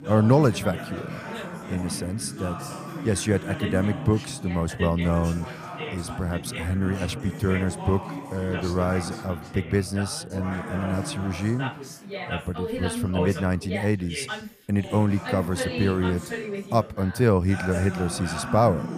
or a knowledge vacuum, in a sense that yes, you had academic books. The most well-known is perhaps Henry Ashby Turner's book, uh, *The Rise of Big Business and, and the Nazi Regime*, uh, but it was from the mid 1980s, and it only covers the period up until Hitler Hitler seizes power